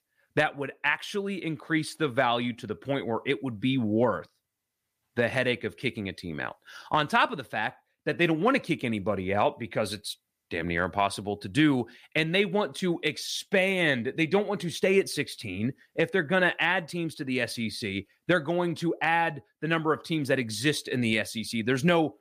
that would actually increase the value to the point where it would be worth the headache of kicking a team out? On top of the fact that they don't want to kick anybody out because it's Damn near impossible to do. And they want to expand. They don't want to stay at 16. If they're going to add teams to the SEC, they're going to add the number of teams that exist in the SEC. There's no